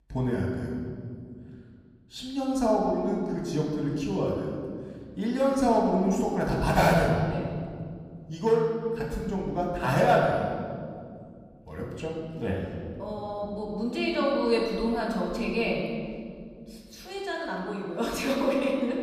보내야 돼요. 10년 사업으로는 그 지역들을 키워야 돼요. 1년 사업으로는 수도권에 다 받아야 돼요. 네. 이걸 같은 정부가 다 해야 돼요. 어렵죠? 네. 어뭐 문재인 정부의 부동산 정책에. 수혜자는 안 보이고요, 제가 보기에는.